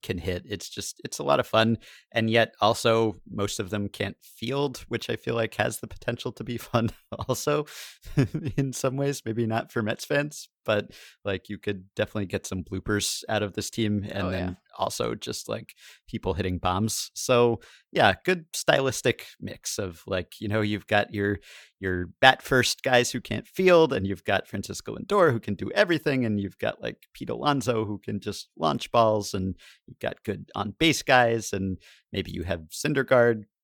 can hit. It's just, it's a lot of fun. And yet, also, most of them can't field, which I feel like has the potential to be fun also in some ways, maybe not for Mets fans. But like you could definitely get some bloopers out of this team, and oh, yeah. then also just like people hitting bombs. So yeah, good stylistic mix of like you know you've got your your bat first guys who can't field, and you've got Francisco Lindor who can do everything, and you've got like Pete Alonso who can just launch balls, and you've got good on base guys, and maybe you have CinderGuard